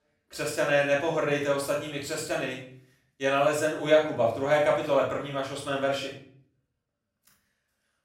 křesťané nepohordejte ostatními křesťany, je nalezen u Jakuba v druhé kapitole, 1. až 8. verši.